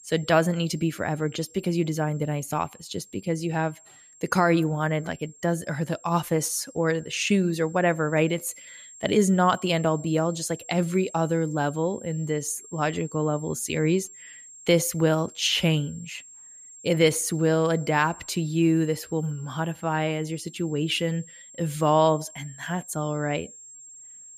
So it doesn't need to be forever just because you designed a nice office, just because you have the car you wanted like it does or the office or the shoes or whatever, right? It's that is not the end all be all, just like every other level in this logical level series. This will change. This will adapt to you. This will modify as your situation evolves, and that's all right.